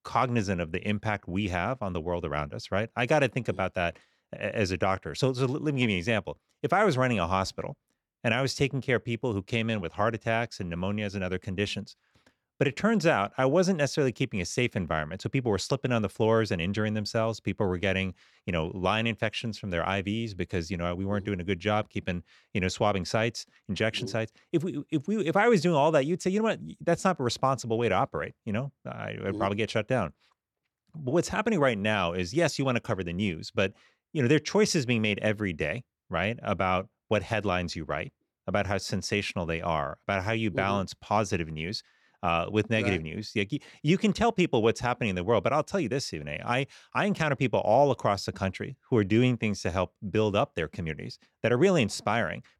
Cognizant of the impact we have on the world around us, right? I got to think about that as a doctor. So, so let me give you an example. If I was running a hospital and I was taking care of people who came in with heart attacks and pneumonias and other conditions, But it turns out I wasn't necessarily keeping a safe environment. So people were slipping on the floors and injuring themselves. People were getting, you know, line infections from their IVs because, you know, we weren't Mm -hmm. doing a good job keeping, you know, swabbing sites, injection Mm -hmm. sites. If we if we if I was doing all that, you'd say, you know what, that's not a responsible way to operate, you know, I'd Mm -hmm. probably get shut down. But what's happening right now is yes, you want to cover the news, but you know, there are choices being made every day, right? About what headlines you write, about how sensational they are, about how you Mm -hmm. balance positive news. Uh, with negative right. news, yeah, you can tell people what's happening in the world. But I'll tell you this, Stephen: I I encounter people all across the country who are doing things to help build up their communities that are really inspiring.